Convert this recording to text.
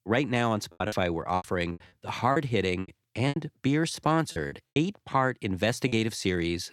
Right now on Spotify, we're offering the hard hitting and beer sponsored eight part investigative series,